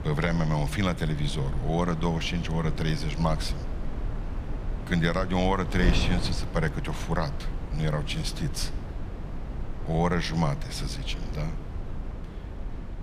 Pe vremea mea un film la televizor, o oră 25, o oră 30 maxim. Când era de o oră 35, să se pare că te-o furat, nu erau cinstiți. O oră jumate, să zicem, da?